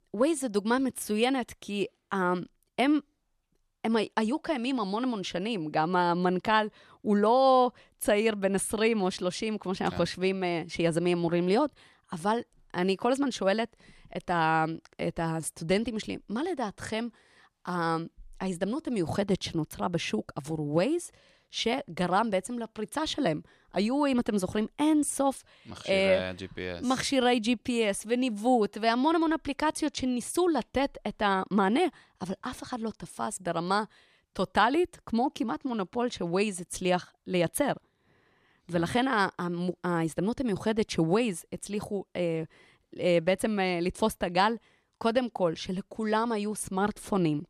Waze זו דוגמה מצוינת, כי אה, הם... הם ה- היו קיימים המון המון שנים, גם המנכ״ל הוא לא צעיר בן 20 או 30, כמו שאנחנו כן. חושבים שיזמים אמורים להיות, אבל אני כל הזמן שואלת את, ה- את הסטודנטים שלי, מה לדעתכם ה- ההזדמנות המיוחדת שנוצרה בשוק עבור ווייז? שגרם בעצם לפריצה שלהם. היו, אם אתם זוכרים, אין סוף מכשירי, אה, מכשירי GPS וניווט והמון המון אפליקציות שניסו לתת את המענה, אבל אף אחד לא תפס ברמה טוטאלית כמו כמעט מונופול שווייז הצליח לייצר. ולכן ההזדמנות המיוחדת שווייז הצליחו אה, אה, בעצם אה, לתפוס את הגל, קודם כל, שלכולם היו סמארטפונים.